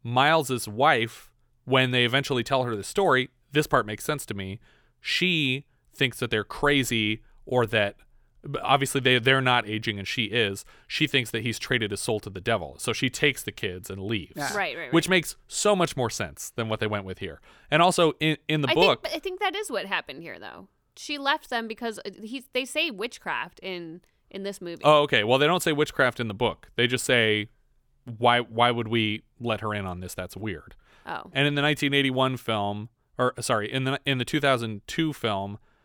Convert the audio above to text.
miles's wife when they eventually tell her the story this part makes sense to me she Thinks that they're crazy, or that obviously they they're not aging and she is. She thinks that he's traded his soul to the devil, so she takes the kids and leaves. Yeah. Right, right, right, Which makes so much more sense than what they went with here. And also in, in the I book, think, I think that is what happened here, though. She left them because he's. They say witchcraft in in this movie. Oh, okay. Well, they don't say witchcraft in the book. They just say why why would we let her in on this? That's weird. Oh. And in the 1981 film, or sorry, in the in the 2002 film.